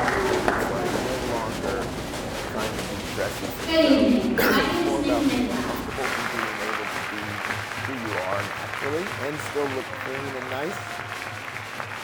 it was like no longer. Trying to be dressy for shows—it was more about being comfortable and being able to be who you are naturally and still look clean and nice.